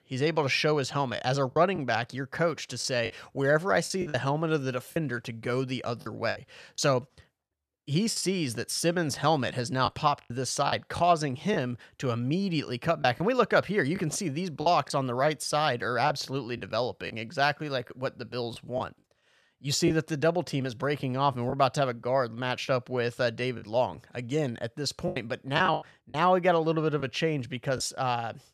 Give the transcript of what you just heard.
he's able to show his helmet as a running back your coach to say wherever i see the helmet of the defender to go the other way so he sees that simmons helmet has now popped to this side causing him to immediately cut back and we look up here you can see these blocks on the right side are absolutely developing exactly like what the bills want you see that the double team is breaking off, and we're about to have a guard matched up with uh, David Long again at this point. But now, now we got a little bit of a change because uh,